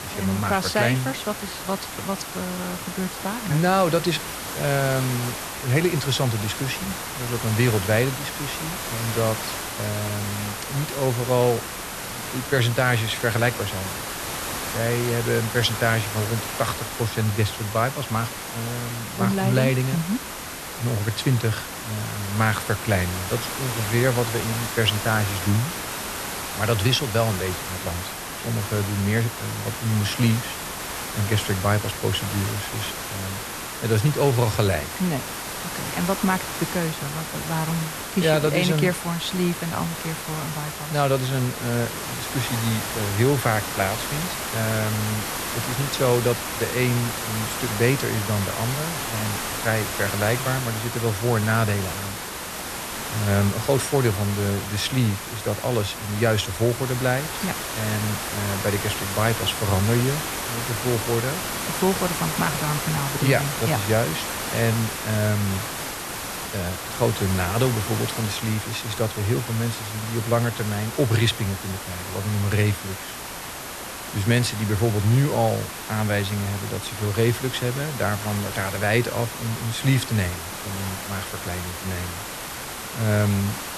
Dus je en hebt een maag de qua cijfers, klein... wat, is, wat, wat gebeurt vaak? Nou, dat is. Um... Een hele interessante discussie. Dat is ook een wereldwijde discussie, omdat um, niet overal die percentages vergelijkbaar zijn. Uh, wij hebben een percentage van rond de 80% gastric bypass, maag, uh, maagomleidingen, mm-hmm. en ongeveer 20 uh, maagverkleiningen. Dat is ongeveer wat we in percentages doen. Maar dat wisselt wel een beetje in het land. Sommigen doen meer uh, wat we noemen sleeves dan gastric bypass procedures. Dus uh, ja, dat is niet overal gelijk. Nee. Oké, okay. en wat maakt de keuze? Wat, waarom kies ja, je de ene een... keer voor een sleeve en de andere keer voor een bypass? Nou, dat is een uh, discussie die uh, heel vaak plaatsvindt. Um, het is niet zo dat de een een stuk beter is dan de ander. Ze zijn vrij vergelijkbaar, maar er zitten wel voor- en nadelen aan. Um, een groot voordeel van de, de sleeve is dat alles in de juiste volgorde blijft. Ja. En uh, bij de gastric bypass verander je uh, de volgorde de volgorde van het maagdarmkanaal bedoel ja, je dat ja dat is juist en um, uh, het grote nadeel bijvoorbeeld van de sleeve is, is dat we heel veel mensen zien die op lange termijn oprispingen kunnen krijgen wat we noemen reflux dus mensen die bijvoorbeeld nu al aanwijzingen hebben dat ze veel reflux hebben daarvan raden wij het af om een sleeve te nemen om een maagverkleining te nemen um,